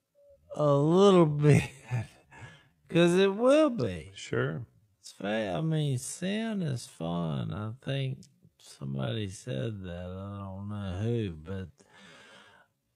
a little bit because it will be. Sure, it's. Fa- I mean, sin is fun. I think somebody said that. I don't know who, but